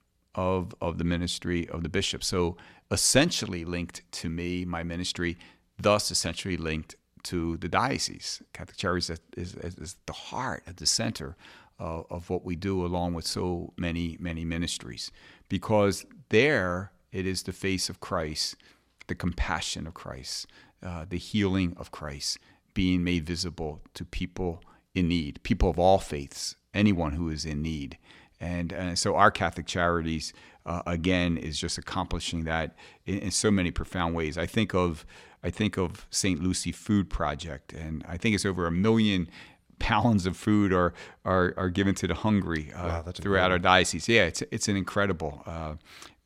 of, of the ministry of the bishop. So essentially linked to me, my ministry, thus essentially linked to the diocese. Catholic Charities is, is, is the heart, at the center of, of what we do, along with so many, many ministries. Because there it is the face of Christ, the compassion of Christ, uh, the healing of Christ being made visible to people in need, people of all faiths, anyone who is in need. And, and so our Catholic charities, uh, again, is just accomplishing that in, in so many profound ways. I think of, I think of St. Lucie Food Project, and I think it's over a million pounds of food are, are, are given to the hungry uh, wow, throughout our one. diocese. Yeah, it's it's an incredible. Uh,